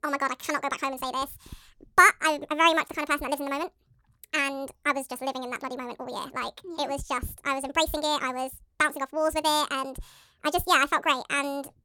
Oh my god, I cannot go back home and say this but i am very much the kind of person that lives in the moment and i was just living in that bloody moment all year like yeah. it was just i was embracing it i was bouncing off walls with it and i just yeah i felt great and